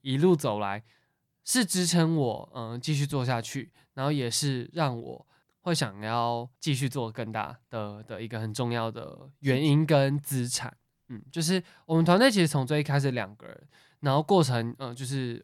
一路走来，是支撑我嗯继续做下去，然后也是让我会想要继续做更大的的一个很重要的原因跟资产，嗯，就是我们团队其实从最一开始两个人。然后过程，嗯、呃，就是